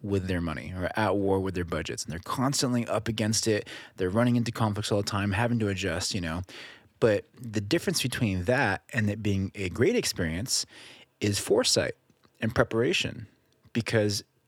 with their money or at war with their budgets, and they're constantly up against it. They're running into conflicts all the time, having to adjust. You know. But the difference between that and it being a great experience is foresight and preparation. Because